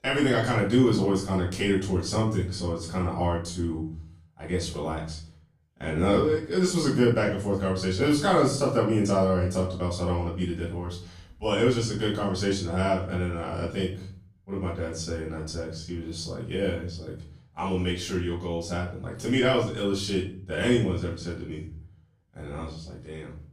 everything i kind of do is always kind of catered towards something so it's kind of hard to i guess relax and I was like, this was a good back and forth conversation. It was kind of stuff that me and Tyler already talked about, so I don't want to beat a dead horse. But it was just a good conversation to have. And then I think what did my dad say in that text? He was just like, Yeah, he's like, I'm gonna make sure your goals happen. Like to me that was the illest shit that anyone's ever said to me. And then I was just like, damn,